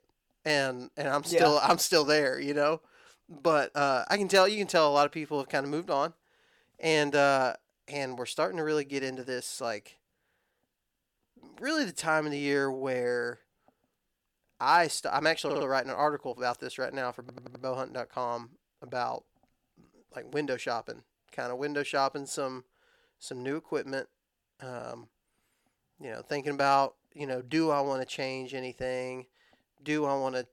And and I'm still yeah. I'm still there, you know? But uh I can tell you can tell a lot of people have kind of moved on. And uh and we're starting to really get into this like really the time of the year where i st- i'm actually writing an article about this right now for com about like window shopping kind of window shopping some some new equipment um you know thinking about you know do i want to change anything do i want to